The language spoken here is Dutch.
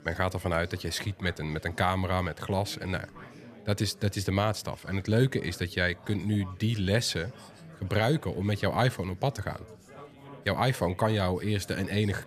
Men gaat ervan uit dat jij schiet met een, met een camera, met glas. En, uh, dat, is, dat is de maatstaf. En het leuke is dat jij kunt nu die lessen gebruiken. om met jouw iPhone op pad te gaan. Jouw iPhone kan jouw eerste en enige